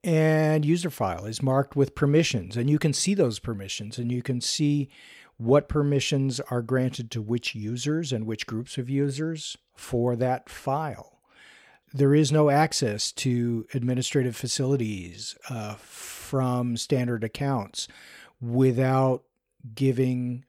and user file is marked with permissions, and you can see those permissions, and you can see what permissions are granted to which users and which groups of users for that file. There is no access to administrative facilities uh, from standard accounts without. Giving